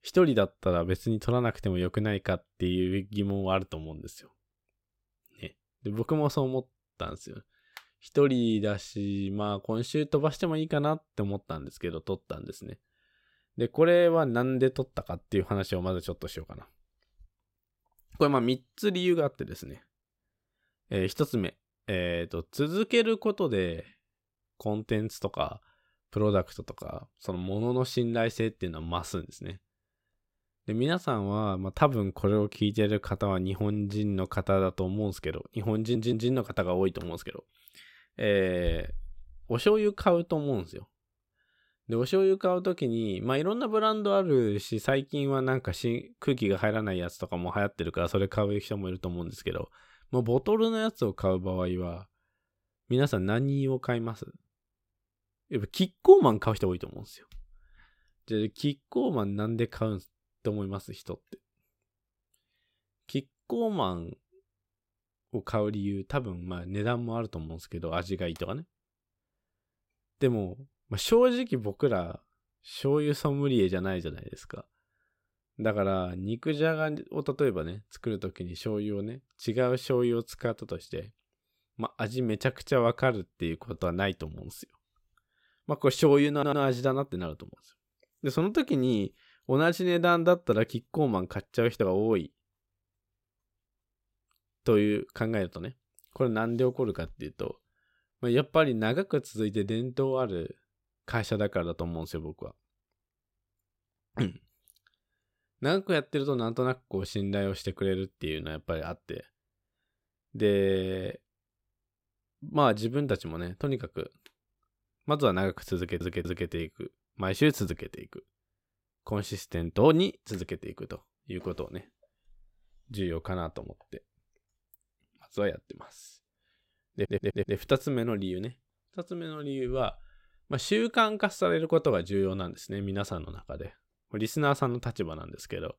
人だったら別に取らなくても良くないかっていう疑問はあると思うんですよ。ね、で僕もそう思ったんですよ。一人だし、まあ、今週飛ばしてもいいかなって思ったんですけど、撮ったんですね。で、これはなんで撮ったかっていう話をまずちょっとしようかな。これ、まあ、三つ理由があってですね。えー、一つ目、えーと、続けることで、コンテンツとか、プロダクトとか、そのものの信頼性っていうのは増すんですね。で皆さんは、まあ、多分これを聞いている方は日本人の方だと思うんですけど、日本人の方が多いと思うんですけど、えー、お醤油買うと思うんですよ。で、お醤油買うときに、まあいろんなブランドあるし、最近はなんか空気が入らないやつとかも流行ってるから、それ買う人もいると思うんですけど、まあ、ボトルのやつを買う場合は、皆さん何を買いますやっぱキッコーマン買う人多いと思うんですよ。じゃあキッコーマンなんで買うんすと思います人って。キッコーマンを買う理由、多分まあ値段もあると思うんですけど、味がいいとかね。でも、正直僕ら醤油ソムリエじゃないじゃないですか。だから、肉じゃがを例えばね、作るときに醤油をね、違う醤油を使ったとして、まあ、味めちゃくちゃわかるっていうことはないと思うんですよ。まあ、これ醤油の味だなってなると思うんですよ。で、その時に、同じ値段だったらキッコーマン買っちゃう人が多い。という考えだとね、これなんで起こるかっていうと、まあ、やっぱり長く続いて伝統ある会社だからだと思うんですよ、僕は。長くやってるとなんとなくこう信頼をしてくれるっていうのはやっぱりあってでまあ自分たちもねとにかくまずは長く続けていく毎週続けていくコンシステントに続けていくということをね重要かなと思ってまずはやってますで二つ目の理由ね二つ目の理由は、まあ、習慣化されることが重要なんですね皆さんの中でリスナーさんの立場なんですけど